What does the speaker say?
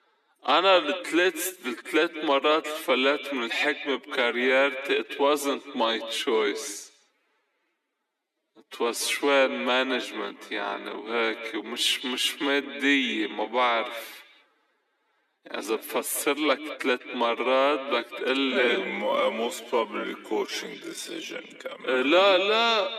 انا الثلاث الثلاث مرات اللي من الحكمه بكاريرتي ات وازنت ماي تشويس ات واز مانجمنت يعني وهيك ومش مش ماديه ما بعرف اذا يعني بفسر لك ثلاث مرات بدك لي موست بروبلي كوتشنج ديسيجن كمان لا لا